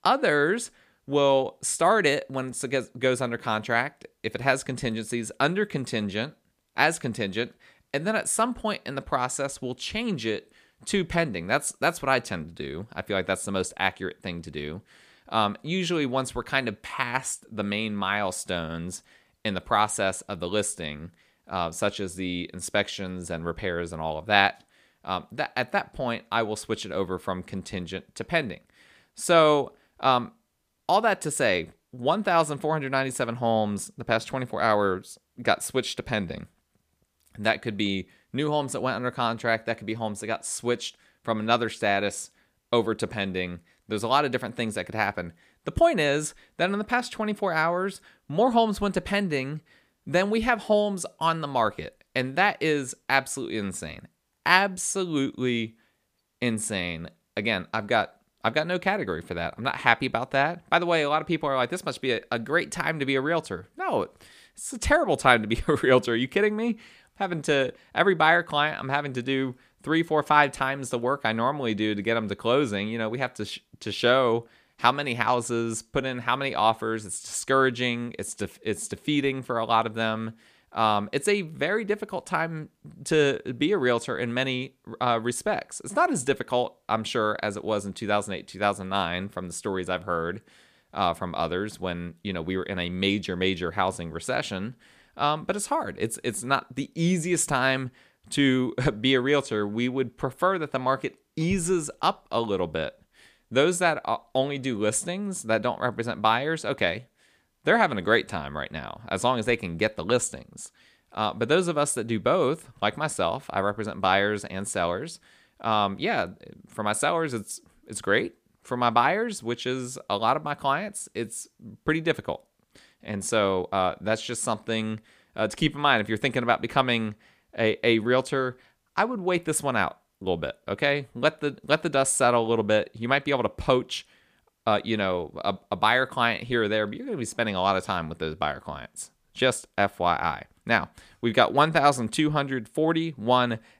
others We'll start it when it goes under contract. If it has contingencies, under contingent, as contingent, and then at some point in the process, we'll change it to pending. That's that's what I tend to do. I feel like that's the most accurate thing to do. Um, usually, once we're kind of past the main milestones in the process of the listing, uh, such as the inspections and repairs and all of that, um, that at that point I will switch it over from contingent to pending. So. Um, all that to say, 1,497 homes the past 24 hours got switched to pending. That could be new homes that went under contract. That could be homes that got switched from another status over to pending. There's a lot of different things that could happen. The point is that in the past 24 hours, more homes went to pending than we have homes on the market. And that is absolutely insane. Absolutely insane. Again, I've got i've got no category for that i'm not happy about that by the way a lot of people are like this must be a, a great time to be a realtor no it's a terrible time to be a realtor are you kidding me I'm having to every buyer client i'm having to do three four five times the work i normally do to get them to closing you know we have to, sh- to show how many houses put in how many offers it's discouraging it's de- it's defeating for a lot of them um, it's a very difficult time to be a realtor in many uh, respects. It's not as difficult, I'm sure as it was in 2008, 2009 from the stories I've heard uh, from others when you know we were in a major major housing recession. Um, but it's hard. it's it's not the easiest time to be a realtor. We would prefer that the market eases up a little bit. Those that only do listings that don't represent buyers, okay. They're having a great time right now, as long as they can get the listings. Uh, but those of us that do both, like myself, I represent buyers and sellers. Um, yeah, for my sellers, it's it's great. For my buyers, which is a lot of my clients, it's pretty difficult. And so uh, that's just something uh, to keep in mind if you're thinking about becoming a, a realtor. I would wait this one out a little bit. Okay, let the let the dust settle a little bit. You might be able to poach. Uh, you know a, a buyer client here or there but you're going to be spending a lot of time with those buyer clients just fyi now we've got 1,241